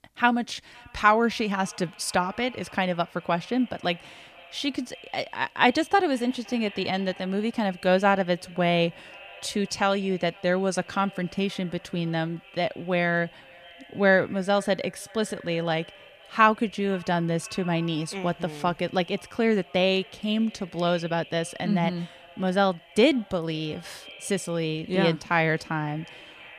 How much power she has to stop it is kind of up for question, but like she could I, I just thought it was interesting at the end that the movie kind of goes out of its way to tell you that there was a confrontation between them that where where moselle said explicitly like how could you have done this to my niece mm-hmm. what the fuck it like it's clear that they came to blows about this and mm-hmm. that moselle did believe cicely yeah. the entire time